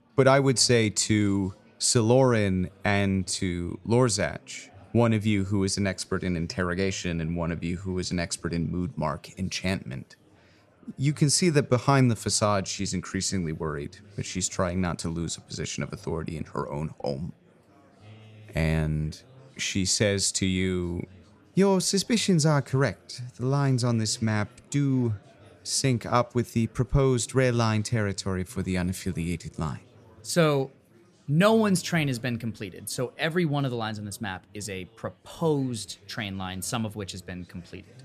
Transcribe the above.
but I would say to Silorin and to Lorzach, one of you who is an expert in interrogation, and one of you who is an expert in mood mark enchantment, you can see that behind the facade she's increasingly worried, but she's trying not to lose a position of authority in her own home. And she says to you, "Your suspicions are correct. The lines on this map do." sync up with the proposed rail line territory for the unaffiliated line so no one's train has been completed so every one of the lines on this map is a proposed train line some of which has been completed